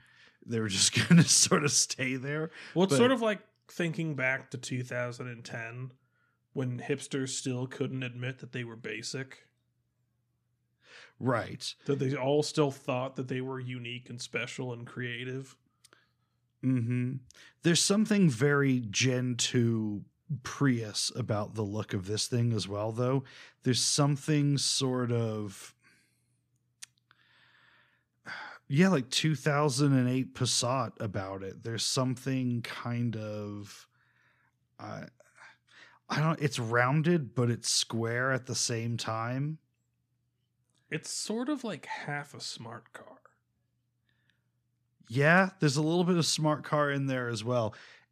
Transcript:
1993 they were just going to sort of stay there well it's but, sort of like thinking back to 2010 when hipsters still couldn't admit that they were basic. Right. That they all still thought that they were unique and special and creative. hmm. There's something very Gen 2 Prius about the look of this thing as well, though. There's something sort of. Yeah, like 2008 Passat about it. There's something kind of. Uh, i don't it's rounded but it's square at the same time it's sort of like half a smart car yeah there's a little bit of smart car in there as well